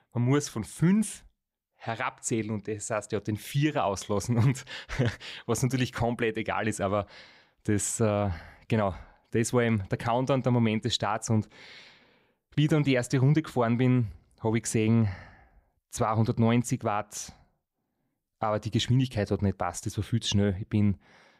man muss von 5 herabzählen. Und das heißt, der hat den 4er auslassen und was natürlich komplett egal ist, aber das, äh, genau, das war eben der Countdown, der Moment des Starts und wie ich die erste Runde gefahren bin, habe ich gesehen, 290 Watt, aber die Geschwindigkeit hat nicht passt. das war viel zu schnell. Ich bin